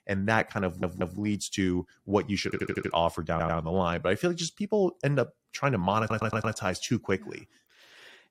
And that kind of leads to what you should offer down the line. But I feel like just people end up trying to monetize too quickly.